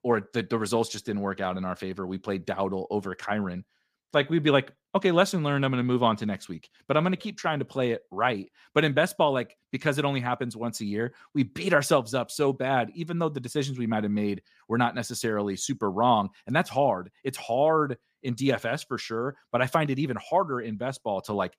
or the, the results just didn't work out in our favor, we played Dowdle over Kyron. Like we'd be like, okay, lesson learned. I'm going to move on to next week, but I'm going to keep trying to play it right. But in best ball, like, because it only happens once a year, we beat ourselves up so bad, even though the decisions we might've made were not necessarily super wrong. And that's hard. It's hard in DFS for sure. But I find it even harder in best ball to like,